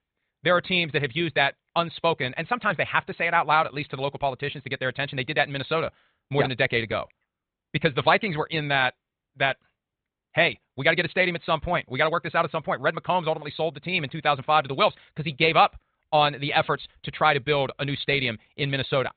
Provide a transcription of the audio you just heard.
there are teams that have used that unspoken and sometimes they have to say it out loud at least to the local politicians to get their attention. They did that in Minnesota more yeah. than a decade ago. Because the Vikings were in that that hey, we got to get a stadium at some point. We got to work this out at some point. Red McCombs ultimately sold the team in 2005 to the Wilfs cuz he gave up on the efforts to try to build a new stadium in Minnesota.